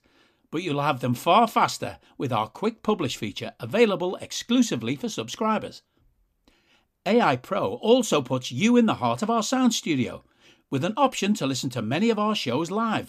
but you'll have them far faster with our quick publish feature available exclusively for subscribers. AI Pro also puts you in the heart of our sound studio with an option to listen to many of our shows